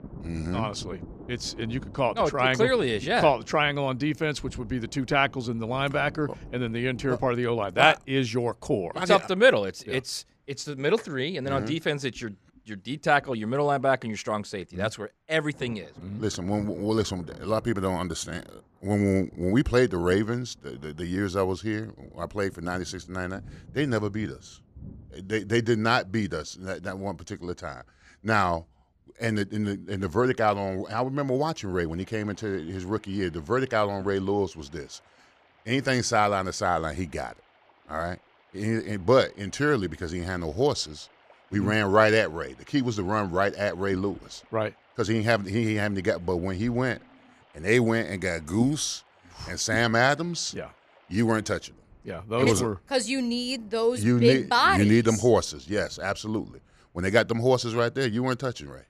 mm-hmm. honestly it's and you could call it no, the triangle it clearly is yeah you could call it the triangle on defense which would be the two tackles and the linebacker oh. and then the interior oh. part of the o line that wow. is your core well, I mean, it's up yeah. the middle it's yeah. it's it's the middle three and then mm-hmm. on defense it's your your D tackle, your middle linebacker, and your strong safety. That's where everything is. Man. Listen, when, well, listen, a lot of people don't understand. When, when, when we played the Ravens, the, the, the years I was here, I played for 96 to 99, they never beat us. They, they did not beat us that, that one particular time. Now, and the, and, the, and the verdict out on, I remember watching Ray when he came into his rookie year. The verdict out on Ray Lewis was this anything sideline to sideline, he got it. All right? And, and, but interiorly, because he had no horses, we ran right at Ray. The key was to run right at Ray Lewis. Right. Because he didn't have got but when he went and they went and got Goose and Sam Adams, yeah, you weren't touching them. Yeah, those were – Because you need those you big need, bodies. You need them horses, yes, absolutely. When they got them horses right there, you weren't touching Ray.